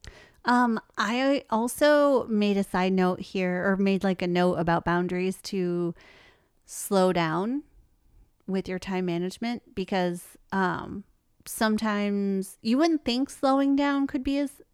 um, I also made a side note here, or made like a note about boundaries to slow down with your time management because um, sometimes you wouldn't think slowing down could be as,